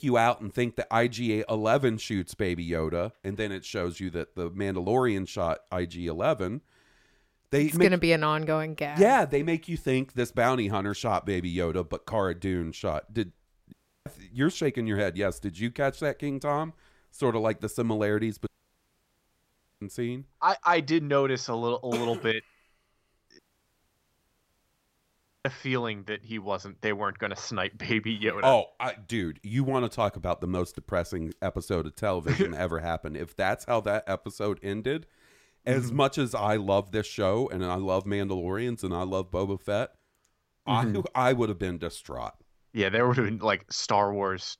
you out and think that IG11 shoots Baby Yoda, and then it shows you that the Mandalorian shot IG eleven. They it's make, gonna be an ongoing gag. Yeah, they make you think this bounty hunter shot Baby Yoda, but Cara Dune shot. Did I? Th- you're shaking your head. Yes. Did you catch that, King Tom? Sort of like the similarities between scene. I, I did notice a little a little bit had a feeling that he wasn't. They weren't gonna snipe Baby Yoda. Oh, I, dude, you want to talk about the most depressing episode of television ever happened. If that's how that episode ended. As mm-hmm. much as I love this show and I love Mandalorians and I love Boba Fett, mm-hmm. I th- I would have been distraught. Yeah, there would have been like Star Wars